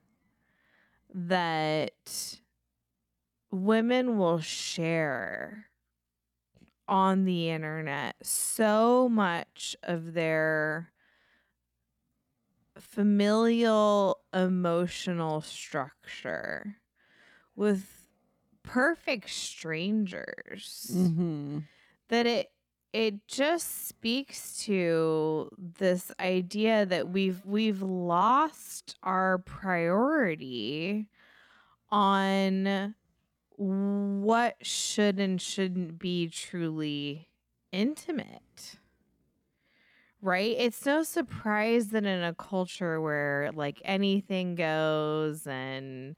that women will share on the internet so much of their familial, emotional structure with perfect strangers mm-hmm. that it it just speaks to this idea that we've we've lost our priority on what should and shouldn't be truly intimate right it's no surprise that in a culture where like anything goes and